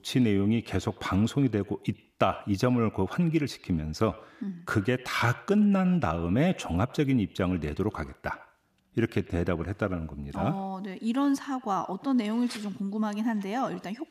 내용이 계속 방송이 되고 있다 이 점을 그 환기를 시키면서 그게 다 끝난 다음에 종합적인 입장을 내도록 하겠다. 이렇게 대답을 했다라는 겁니다. 어, 네, 이런 사과 어떤 내용일지 좀 궁금하긴 한데요. 일단